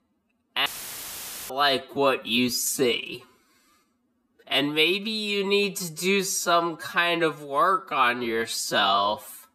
and like what you see. And maybe you need to do some kind of work on yourself